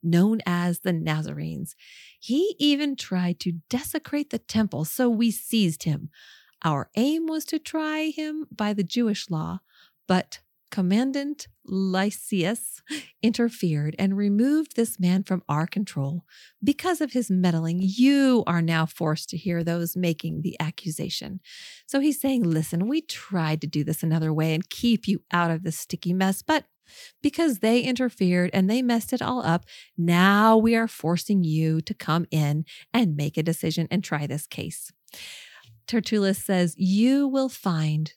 known as the nazarenes he even tried to desecrate the temple so we seized him our aim was to try him by the jewish law but Commandant Lysias interfered and removed this man from our control. Because of his meddling, you are now forced to hear those making the accusation. So he's saying, Listen, we tried to do this another way and keep you out of this sticky mess, but because they interfered and they messed it all up, now we are forcing you to come in and make a decision and try this case. Tertullus says you will find